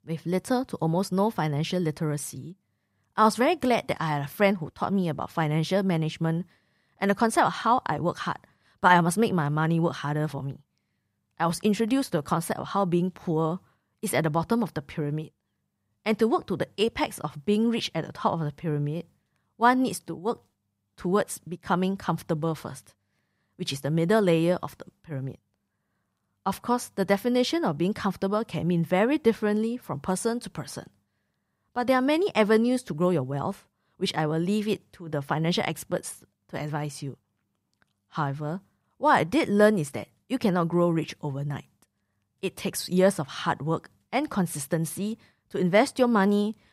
With little to almost no financial literacy, I was very glad that I had a friend who taught me about financial management and the concept of how I work hard, but I must make my money work harder for me. I was introduced to the concept of how being poor is at the bottom of the pyramid. And to work to the apex of being rich at the top of the pyramid, one needs to work towards becoming comfortable first, which is the middle layer of the pyramid. Of course, the definition of being comfortable can mean very differently from person to person. But there are many avenues to grow your wealth, which I will leave it to the financial experts to advise you. However, what I did learn is that you cannot grow rich overnight, it takes years of hard work and consistency. To invest your money